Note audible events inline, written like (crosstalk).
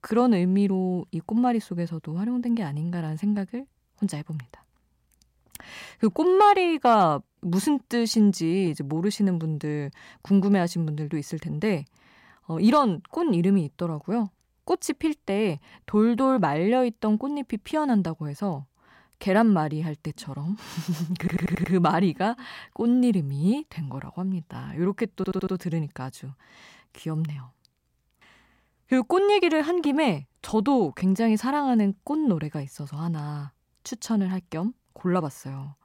그런 의미로 이 꽃말이 속에서도 활용된 게 아닌가라는 생각을 혼자 해봅니다. 그 꽃마리가 무슨 뜻인지 이제 모르시는 분들, 궁금해하신 분들도 있을 텐데, 어, 이런 꽃 이름이 있더라고요. 꽃이 필때 돌돌 말려있던 꽃잎이 피어난다고 해서 계란마리 할 때처럼 (laughs) 그 마리가 꽃 이름이 된 거라고 합니다. 이렇게 또 들으니까 아주 귀엽네요. 그꽃 얘기를 한 김에 저도 굉장히 사랑하는 꽃 노래가 있어서 하나 추천을 할겸 골라봤어요.